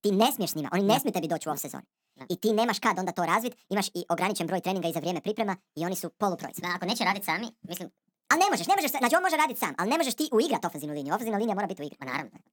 ti ne smiješ s njima. Oni ne ja. smiju tebi doći u ovu sezoni. Ja. I ti nemaš kad onda to razvit. Imaš i ograničen broj treninga i za vrijeme priprema i oni su polu Da, Ako neće raditi sami, mislim... Ali ne možeš, ne možeš, znači on može raditi sam, ali ne možeš ti uigrati ofenzivnu liniju. Ofenzivna linija mora biti igri Ma naravno